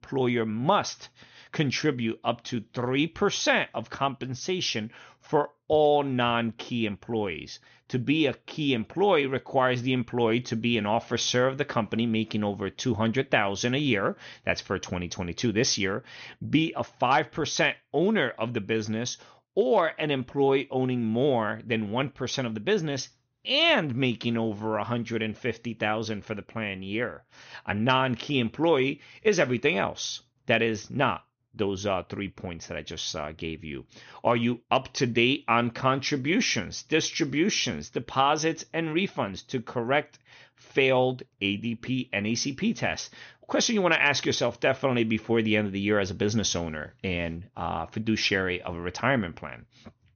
must Contribute up to 3% of compensation for all non-key employees. To be a key employee requires the employee to be an officer of the company making over 200,000 a year. That's for 2022, this year. Be a 5% owner of the business or an employee owning more than 1% of the business and making over 150,000 for the plan year. A non-key employee is everything else. That is not. Those are uh, three points that I just uh, gave you. Are you up to date on contributions, distributions, deposits, and refunds to correct failed ADP and ACP tests? A question you want to ask yourself definitely before the end of the year as a business owner and uh, fiduciary of a retirement plan.